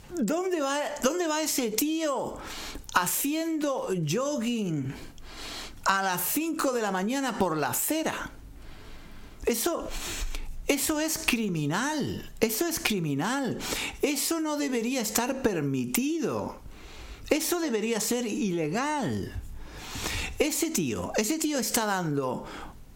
¿Dónde va, ¿Dónde va ese tío haciendo jogging? A las 5 de la mañana por la cera. Eso, eso es criminal. Eso es criminal. Eso no debería estar permitido. Eso debería ser ilegal. Ese tío, ese tío está dando